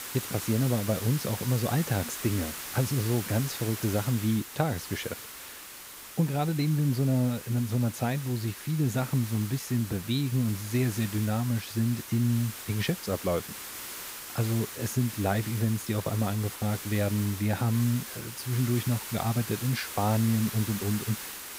Jetzt passieren aber bei uns auch immer so Alltagsdinge, also so ganz verrückte Sachen wie Tagesgeschäft. Und gerade leben wir in so, einer, in so einer Zeit, wo sich viele Sachen so ein bisschen bewegen und sehr, sehr dynamisch sind in den Geschäftsabläufen. Also es sind Live-Events, die auf einmal angefragt werden. Wir haben äh, zwischendurch noch gearbeitet in Spanien und und und. Und